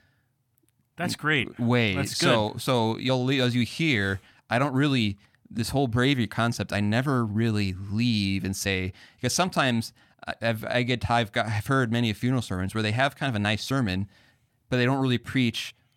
That's great. Ways, so so you'll as you hear. I don't really this whole bravery concept. I never really leave and say because sometimes i I get to, I've got, I've heard many of funeral sermons where they have kind of a nice sermon. But they don't really preach